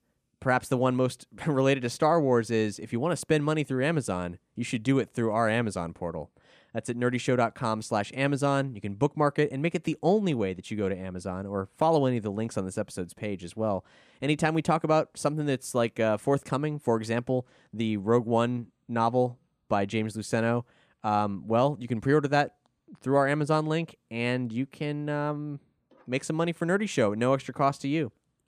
perhaps the one most related to star wars is if you want to spend money through amazon, you should do it through our amazon portal. that's at nerdyshow.com slash amazon. you can bookmark it and make it the only way that you go to amazon or follow any of the links on this episode's page as well. anytime we talk about something that's like uh, forthcoming, for example, the rogue one novel, by james luceno um, well you can pre-order that through our amazon link and you can um, make some money for nerdy show at no extra cost to you